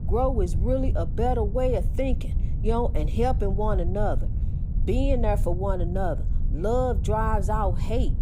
Grow is really a better way of thinking, you know, and helping one another, being there for one another. Love drives out hate